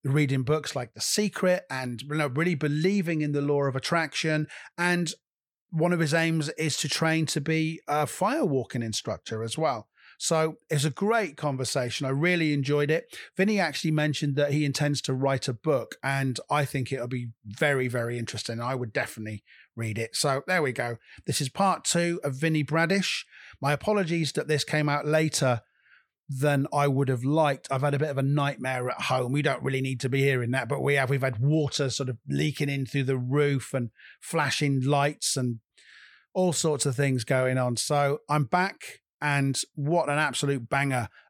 reading books like The Secret and you know, really believing in the law of attraction. And one of his aims is to train to be a firewalking instructor as well so it's a great conversation i really enjoyed it vinny actually mentioned that he intends to write a book and i think it'll be very very interesting i would definitely read it so there we go this is part two of vinny bradish my apologies that this came out later than i would have liked i've had a bit of a nightmare at home we don't really need to be hearing that but we have we've had water sort of leaking in through the roof and flashing lights and all sorts of things going on so i'm back and what an absolute banger,